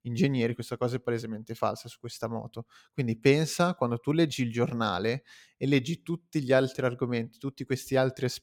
ingegneri questa cosa è palesemente falsa su questa moto. Quindi pensa quando tu leggi il giornale e leggi tutti gli altri argomenti, tutti questi altri